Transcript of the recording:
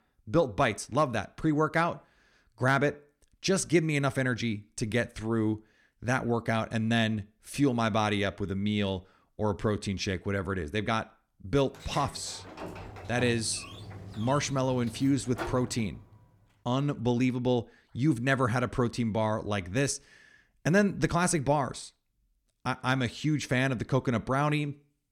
Built Bites, love that. Pre-workout, grab it, just give me enough energy to get through that workout and then fuel my body up with a meal or a protein shake, whatever it is. They've got Built Puffs. That is Marshmallow infused with protein. Unbelievable. You've never had a protein bar like this. And then the classic bars. I, I'm a huge fan of the coconut brownie,